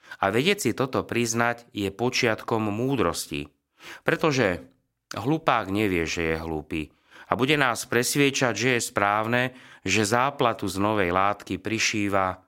A vedieť si toto priznať je počiatkom múdrosti. Pretože hlupák nevie, že je hlúpy a bude nás presviečať, že je správne, že záplatu z novej látky prišíva